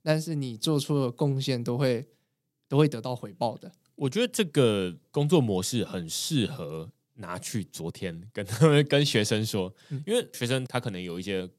但是你做出的贡献都会都会得到回报的。我觉得这个工作模式很适合拿去昨天跟他们跟学生说，因为学生他可能有一些